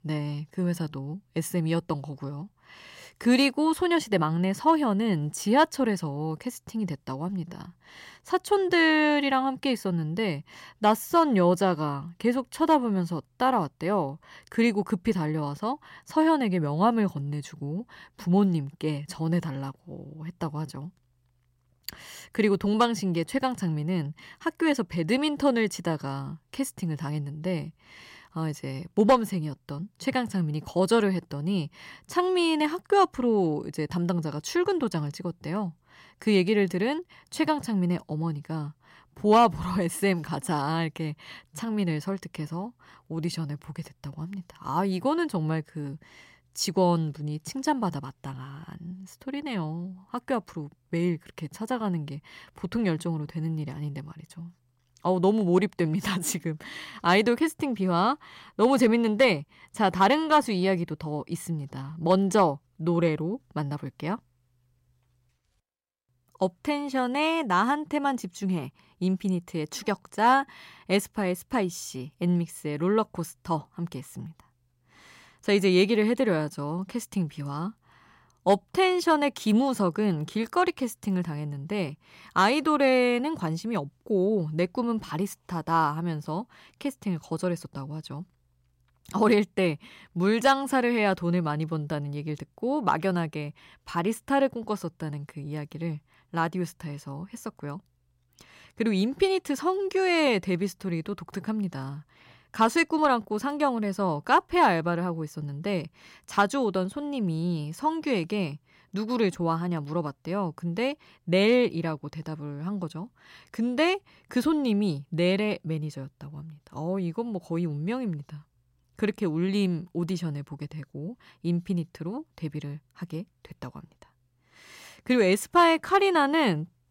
네, 그 회사도 SM이었던 거고요. 그리고 소녀시대 막내 서현은 지하철에서 캐스팅이 됐다고 합니다. 사촌들이랑 함께 있었는데 낯선 여자가 계속 쳐다보면서 따라왔대요. 그리고 급히 달려와서 서현에게 명함을 건네주고 부모님께 전해달라고 했다고 하죠. 그리고 동방신기의 최강창민은 학교에서 배드민턴을 치다가 캐스팅을 당했는데 아, 이제, 모범생이었던 최강창민이 거절을 했더니, 창민의 학교 앞으로 이제 담당자가 출근 도장을 찍었대요. 그 얘기를 들은 최강창민의 어머니가 보아보러 SM 가자. 이렇게 창민을 설득해서 오디션을 보게 됐다고 합니다. 아, 이거는 정말 그 직원분이 칭찬받아 마땅한 스토리네요. 학교 앞으로 매일 그렇게 찾아가는 게 보통 열정으로 되는 일이 아닌데 말이죠. 어우, 너무 몰입됩니다, 지금. 아이돌 캐스팅 비화. 너무 재밌는데, 자, 다른 가수 이야기도 더 있습니다. 먼저, 노래로 만나볼게요. 업텐션에 나한테만 집중해. 인피니트의 추격자, 에스파의 스파이시, 앤믹스의 롤러코스터. 함께 했습니다. 자, 이제 얘기를 해드려야죠. 캐스팅 비화. 업텐션의 김우석은 길거리 캐스팅을 당했는데 아이돌에는 관심이 없고 내 꿈은 바리스타다 하면서 캐스팅을 거절했었다고 하죠. 어릴 때 물장사를 해야 돈을 많이 번다는 얘기를 듣고 막연하게 바리스타를 꿈꿨었다는 그 이야기를 라디오스타에서 했었고요. 그리고 인피니트 성규의 데뷔 스토리도 독특합니다. 가수의 꿈을 안고 상경을 해서 카페 알바를 하고 있었는데 자주 오던 손님이 성규에게 누구를 좋아하냐 물어봤대요. 근데 넬이라고 대답을 한 거죠. 근데 그 손님이 넬의 매니저였다고 합니다. 어, 이건 뭐 거의 운명입니다. 그렇게 울림 오디션을 보게 되고 인피니트로 데뷔를 하게 됐다고 합니다. 그리고 에스파의 카리나는